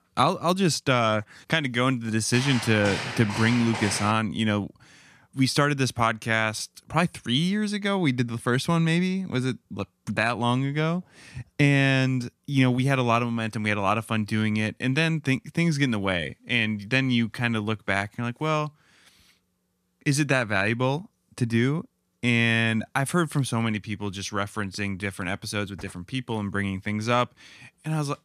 I'll, I'll just, uh, kind of go into the decision to, to bring Lucas on, you know, we started this podcast probably three years ago. We did the first one, maybe was it that long ago? And you know, we had a lot of momentum. We had a lot of fun doing it, and then th- things get in the way. And then you kind of look back and you're like, well, is it that valuable to do? And I've heard from so many people just referencing different episodes with different people and bringing things up. And I was,